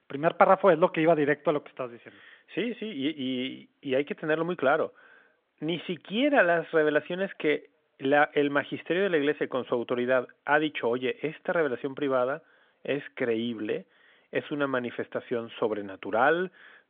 primer párrafo es lo que iba directo a lo que estás diciendo. Sí, sí, y, y, y hay que tenerlo muy claro. Ni siquiera las revelaciones que la, el magisterio de la Iglesia, con su autoridad, ha dicho, oye, esta revelación privada es creíble, es una manifestación sobrenatural,